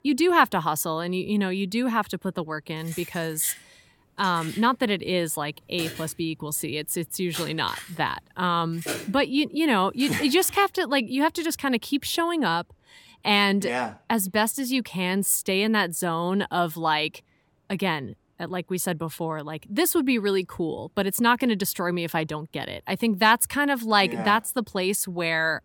you do have to hustle, and you you know you do have to put the work in because um not that it is like a plus b equals c it's it's usually not that um but you you know you, you just have to like you have to just kind of keep showing up and yeah. as best as you can stay in that zone of like again like we said before like this would be really cool but it's not going to destroy me if i don't get it i think that's kind of like yeah. that's the place where